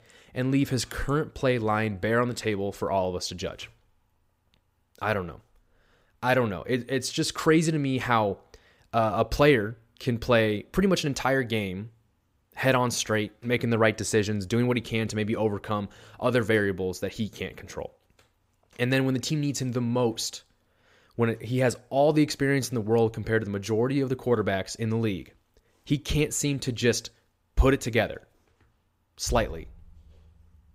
and leave his current play line bare on the table for all of us to judge? I don't know. I don't know. It, it's just crazy to me how uh, a player can play pretty much an entire game head on straight, making the right decisions, doing what he can to maybe overcome other variables that he can't control. And then when the team needs him the most, when he has all the experience in the world compared to the majority of the quarterbacks in the league. He can't seem to just put it together. Slightly.